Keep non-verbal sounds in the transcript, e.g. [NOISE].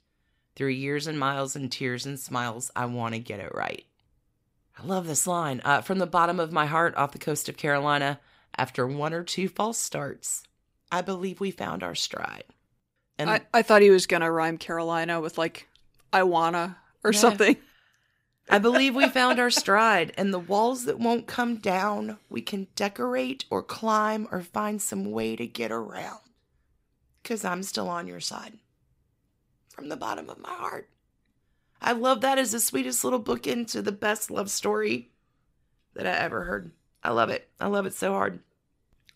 through years and miles and tears and smiles i wanna get it right i love this line uh, from the bottom of my heart off the coast of carolina after one or two false starts i believe we found our stride and i, I thought he was gonna rhyme carolina with like i wanna or yeah. something [LAUGHS] i believe we found our stride and the walls that won't come down we can decorate or climb or find some way to get around cause i'm still on your side. From the bottom of my heart. I love that as the sweetest little book into the best love story that I ever heard. I love it. I love it so hard.